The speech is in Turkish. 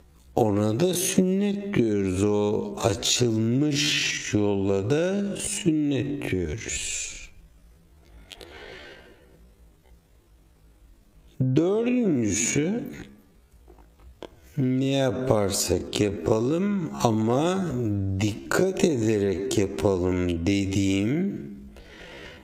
Ona da sünnet diyoruz. O açılmış yola da sünnet diyoruz. Dördüncüsü, ne yaparsak yapalım ama dikkat ederek yapalım dediğim